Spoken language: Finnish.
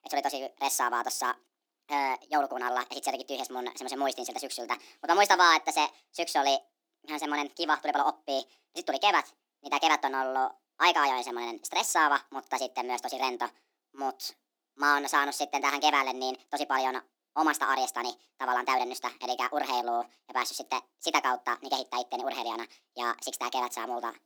että se oli tosi ressaavaa tuossa joulukuun alla. Ja sitten se jotenkin tyhjäs mun semmoisen muistin siltä syksyltä. Mutta mä muistan vaan, että se syksy oli ihan semmoinen kiva, tuli paljon oppia. Ja sitten tuli kevät. Niin tämä kevät on ollut aika ajoin semmoinen stressaava, mutta sitten myös tosi rento. Mut mä oon saanut sitten tähän keväälle niin tosi paljon omasta arjestani tavallaan täydennystä, eli urheilua ja päässyt sitten sitä kautta ni niin kehittää itteeni urheilijana ja siksi tämä kevät saa multa